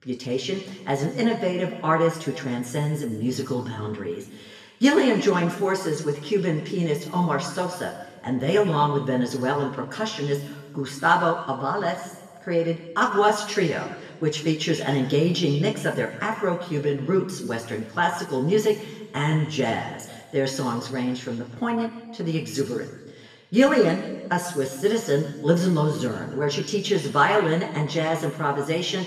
as an innovative artist who transcends musical boundaries. Yilian joined forces with Cuban pianist Omar Sosa, and they, along with Venezuelan percussionist Gustavo Avales created Aguas Trio, which features an engaging mix of their Afro-Cuban roots, western classical music, and jazz. Their songs range from the poignant to the exuberant. Yilian, a Swiss citizen, lives in Lausanne, where she teaches violin and jazz improvisation